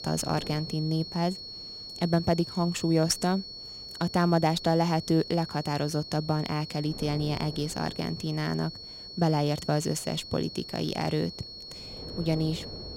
az argentin néphez, ebben pedig hangsúlyozta, a támadást a lehető leghatározottabban el kell ítélnie egész Argentinának, beleértve az összes politikai erőt ugyanis